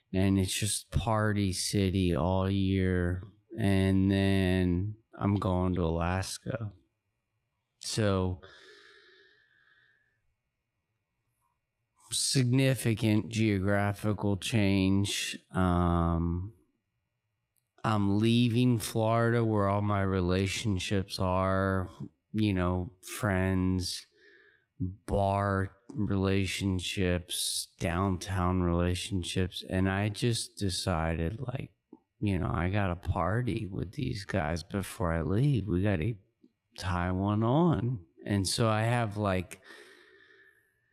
and it's just party city all year. And then I'm going to Alaska, so significant geographical change. Um, I'm leaving Florida, where all my relationships are, you know, friends, bar relationships, downtown relationships. And I just decided, like, you know, I got to party with these guys before I leave. We got to tie one on. And so I have like